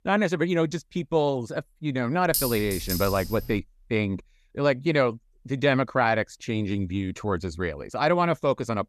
not necessarily, but, you know, just people's, you know, not affiliation, but like what they think, like, you know, the Democrats changing view towards Israelis. I don't want to focus on a